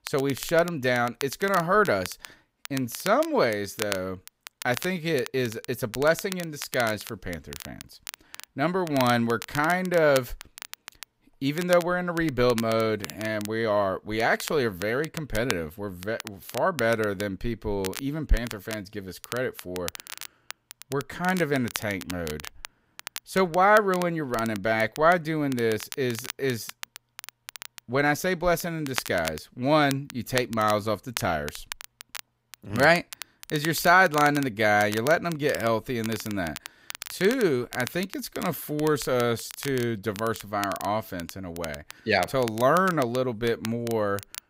So we've shut him down. It's going to hurt us. In some ways though, I think it is it's a blessing in disguise for Panther fans. Number 1, we're kind of even though we're in a rebuild mode and we are, we actually are very competitive. We're, ve- we're far better than people, even Panther fans, give us credit for. We're kind of in a tank mode. So, why ruin your running back? Why doing this is, is when I say blessing in disguise, one, you take miles off the tires, mm-hmm. right? Is you're sidelining the guy, you're letting him get healthy and this and that. Two, I think it's going to force us to diversify our offense in a way. Yeah. To learn a little bit more